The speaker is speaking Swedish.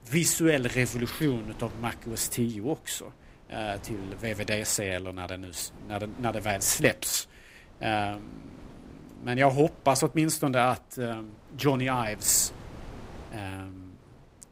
visuella revolution utav Mac OS 10 också till VVDC eller när det, nu, när, det, när det väl släpps. Men jag hoppas åtminstone att Johnny Ives Um,